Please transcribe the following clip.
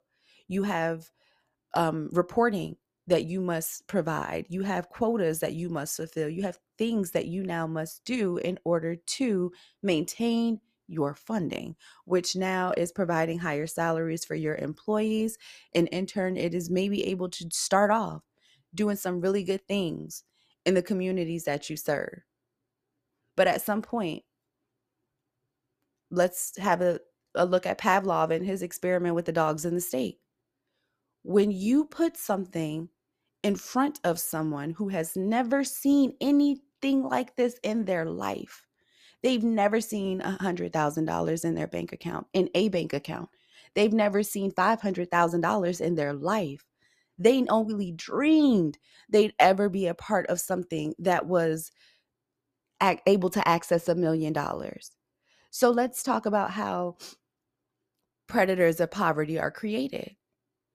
You have um, reporting that you must provide. You have quotas that you must fulfill. You have things that you now must do in order to maintain your funding, which now is providing higher salaries for your employees. And in turn, it is maybe able to start off doing some really good things in the communities that you serve. But at some point, let's have a, a look at Pavlov and his experiment with the dogs in the state. When you put something in front of someone who has never seen anything like this in their life, they've never seen $100,000 in their bank account, in a bank account. They've never seen $500,000 in their life. They only dreamed they'd ever be a part of something that was. Able to access a million dollars. So let's talk about how predators of poverty are created.